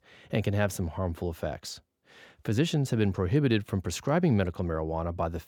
and can have some harmful effects. Physicians have been prohibited from prescribing medical marijuana by the